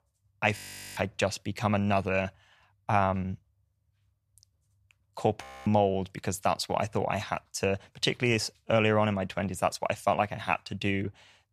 i like i'd just become another um, corporate mold because that's what i thought i had to, particularly earlier on in my 20s, that's what i felt like i had to do